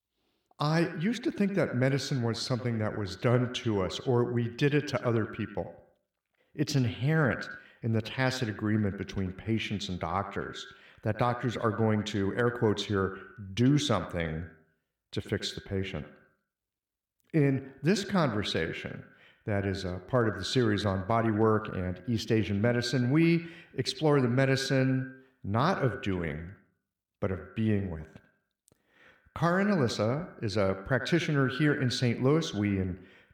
I used to think that medicine was something that was done to us or we did it to other people. It's inherent in the tacit agreement between patients and doctors that doctors are going to, air quotes here, do something to fix the patient. In this conversation, that is a part of the series on body work and East Asian medicine, we explore the medicine not of doing, but of being with. Karen Alyssa is a practitioner here in St. Louis. We